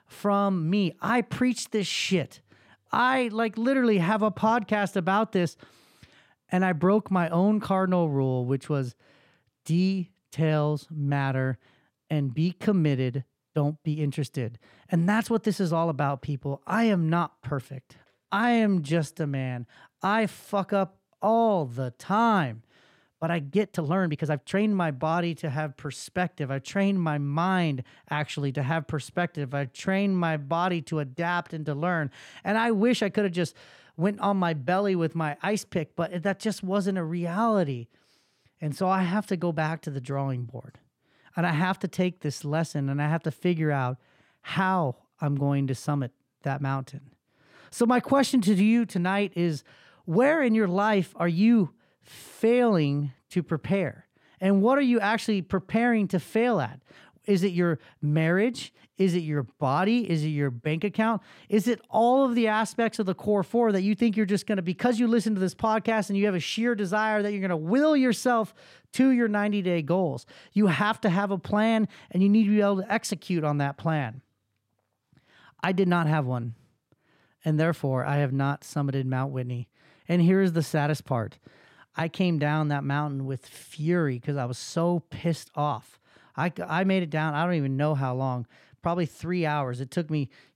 from me. I preach this shit. I like literally have a podcast about this. And I broke my own cardinal rule, which was D. De- Tales matter, and be committed. Don't be interested, and that's what this is all about, people. I am not perfect. I am just a man. I fuck up all the time, but I get to learn because I've trained my body to have perspective. I trained my mind actually to have perspective. I trained my body to adapt and to learn. And I wish I could have just went on my belly with my ice pick, but that just wasn't a reality. And so I have to go back to the drawing board and I have to take this lesson and I have to figure out how I'm going to summit that mountain. So, my question to you tonight is where in your life are you failing to prepare? And what are you actually preparing to fail at? Is it your marriage? Is it your body? Is it your bank account? Is it all of the aspects of the core four that you think you're just going to, because you listen to this podcast and you have a sheer desire that you're going to will yourself to your 90 day goals? You have to have a plan and you need to be able to execute on that plan. I did not have one. And therefore, I have not summited Mount Whitney. And here is the saddest part I came down that mountain with fury because I was so pissed off. I, I made it down i don't even know how long probably three hours it took me